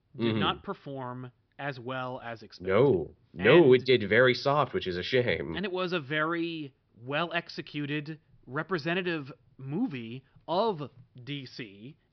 not perform as well as expected. No. No, and, it did very soft, which is a shame. And it was a very well executed, representative movie of DC